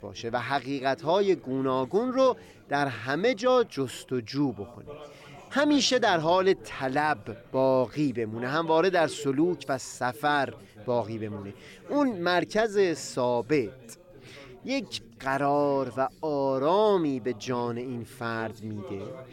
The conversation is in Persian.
باشه و حقیقتهای گوناگون رو در همه جا جست بکنه همیشه در حال طلب باقی بمونه همواره در سلوک و سفر باقی بمونه اون مرکز ثابت یک قرار و آرامی به جان این فرد میده